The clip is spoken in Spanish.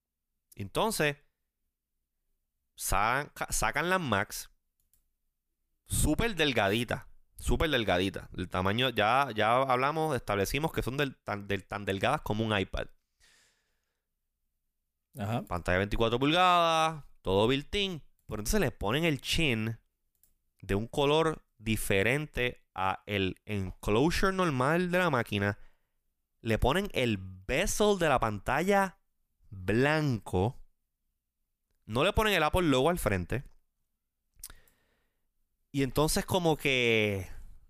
Entonces, sacan sacan las Max. Súper delgadita. Súper delgadita. El tamaño. Ya ya hablamos, establecimos que son tan tan delgadas como un iPad. Pantalla 24 pulgadas. Todo built-in. Por entonces le ponen el chin de un color diferente a el enclosure normal de la máquina. Le ponen el bezel de la pantalla blanco. No le ponen el Apple logo al frente. Y entonces, como que.